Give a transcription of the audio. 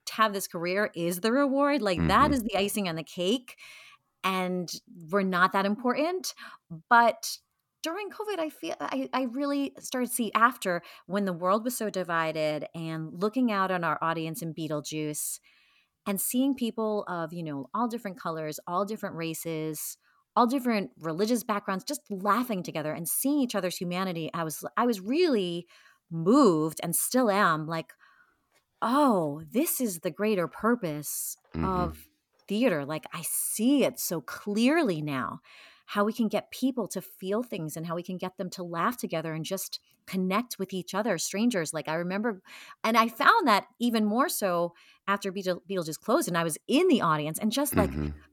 have this career is the reward. Like mm-hmm. that is the icing on the cake. And we're not that important. But during covid i feel I, I really started to see after when the world was so divided and looking out on our audience in beetlejuice and seeing people of you know all different colors all different races all different religious backgrounds just laughing together and seeing each other's humanity i was i was really moved and still am like oh this is the greater purpose mm-hmm. of theater like i see it so clearly now how we can get people to feel things and how we can get them to laugh together and just connect with each other, strangers. Like I remember, and I found that even more so after Beatles Beetle closed and I was in the audience and just like mm-hmm.